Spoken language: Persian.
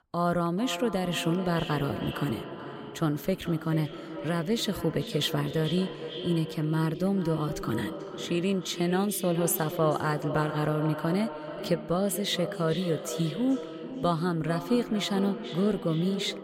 آرامش رو درشون برقرار میکنه. چون فکر میکنه روش خوب کشورداری اینه که مردم دعات کنن شیرین چنان صلح و صفا و عدل برقرار میکنه که باز شکاری و تیهو با هم رفیق میشن و گرگ و میش